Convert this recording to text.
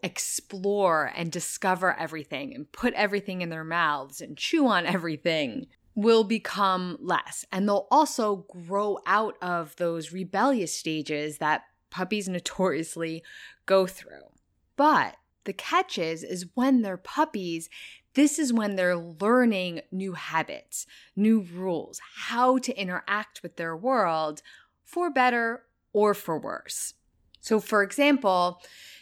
explore and discover everything and put everything in their mouths and chew on everything will become less and they'll also grow out of those rebellious stages that puppies notoriously go through but the catches is, is when they're puppies, this is when they're learning new habits, new rules, how to interact with their world for better or for worse. So, for example,